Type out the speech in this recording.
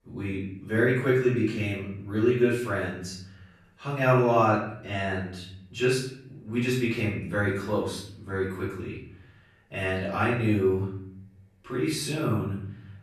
We very quickly became really good friends, hung out a lot. And just we just became very close very quickly, and I knew pretty soon